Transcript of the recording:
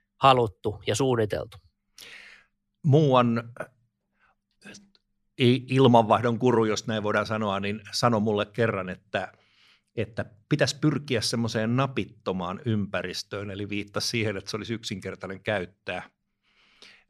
haluttu ja suunniteltu. Muuan ilmanvaihdon kuru, jos näin voidaan sanoa, niin sano mulle kerran, että että pitäisi pyrkiä semmoiseen napittomaan ympäristöön, eli viittaa siihen, että se olisi yksinkertainen käyttää.